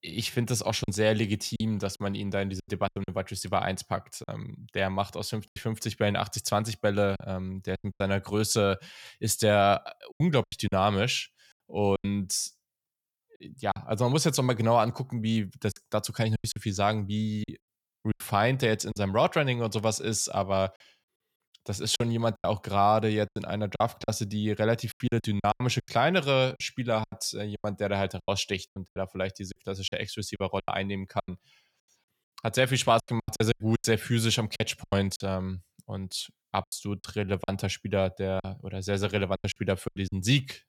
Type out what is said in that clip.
ich finde das auch schon sehr legitim, dass man ihn da in diese Debatte um den Watch Receiver 1 packt. Ähm, der macht aus 50-50 Bällen 80-20 Bälle, ähm, der ist mit seiner Größe, ist der unglaublich dynamisch. Und ja, also man muss jetzt nochmal genauer angucken, wie, das, dazu kann ich noch nicht so viel sagen, wie. Refined, der jetzt in seinem Roadrunning und sowas ist, aber das ist schon jemand, der auch gerade jetzt in einer Draftklasse, die relativ viele dynamische, kleinere Spieler hat, jemand, der da halt heraussticht und der da vielleicht diese klassische receiver rolle einnehmen kann. Hat sehr viel Spaß gemacht, sehr, sehr gut, sehr physisch am Catchpoint ähm, und absolut relevanter Spieler, der oder sehr, sehr relevanter Spieler für diesen Sieg